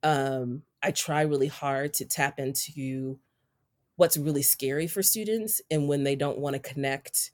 um i try really hard to tap into what's really scary for students and when they don't want to connect